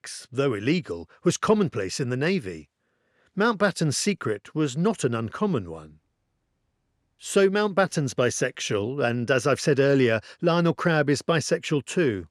though illegal, was commonplace in the Navy. Mountbatten's secret was not an uncommon one. So Mountbatten's bisexual, and as I've said earlier, Lionel Crab is bisexual too,